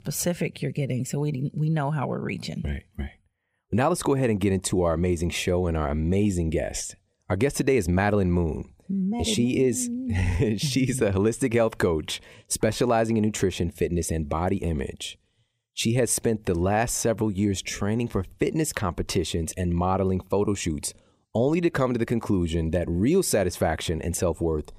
you're getting, so we, we know how we're reaching. Right, right. Now let's go ahead and get into our amazing show and our amazing guest. Our guest today is Madeline Moon, Madeline. And she is she's a holistic health coach specializing in nutrition, fitness, and body image. She has spent the last several years training for fitness competitions and modeling photo shoots, only to come to the conclusion that real satisfaction and self worth.